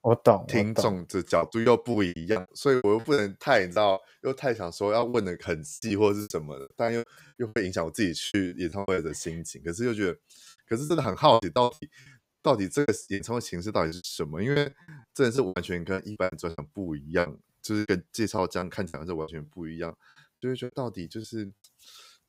我懂，听众的角度又不一样，所以我又不能太，你知道，又太想说要问的很细或者是什么的，但又又会影响我自己去演唱会的心情。可是又觉得，可是真的很好奇，到底到底这个演唱会形式到底是什么？因为真的是完全跟一般专场不一样，就是跟介绍这样看起来是完全不一样，就会觉得到底就是